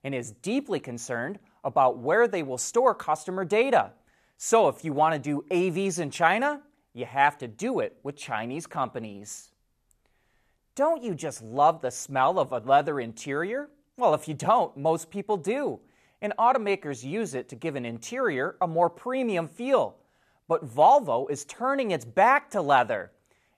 and is deeply concerned about where they will store customer data. So, if you want to do AVs in China, you have to do it with Chinese companies. Don't you just love the smell of a leather interior? Well, if you don't, most people do. And automakers use it to give an interior a more premium feel. But Volvo is turning its back to leather.